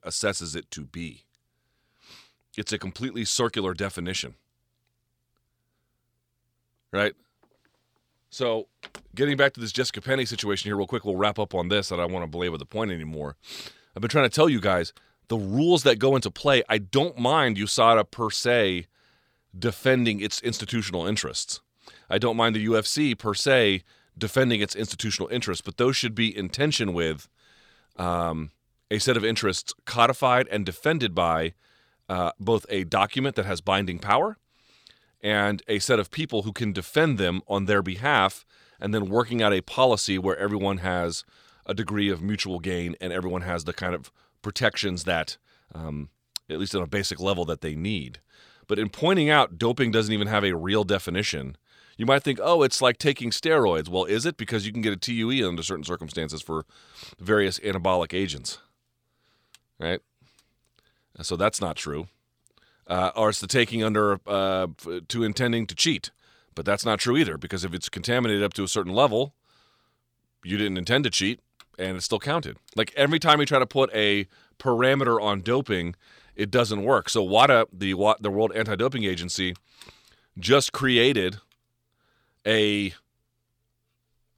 assesses it to be. It's a completely circular definition. Right? So, getting back to this Jessica Penny situation here, real quick, we'll wrap up on this. That I don't want to belabor the point anymore. I've been trying to tell you guys. The rules that go into play, I don't mind USADA per se defending its institutional interests. I don't mind the UFC per se defending its institutional interests, but those should be in tension with um, a set of interests codified and defended by uh, both a document that has binding power and a set of people who can defend them on their behalf, and then working out a policy where everyone has a degree of mutual gain and everyone has the kind of protections that um, at least on a basic level that they need but in pointing out doping doesn't even have a real definition you might think oh it's like taking steroids well is it because you can get a tue under certain circumstances for various anabolic agents right so that's not true uh, or it's the taking under uh, f- to intending to cheat but that's not true either because if it's contaminated up to a certain level you didn't intend to cheat And it's still counted. Like every time we try to put a parameter on doping, it doesn't work. So WADA, the the World Anti Doping Agency, just created a.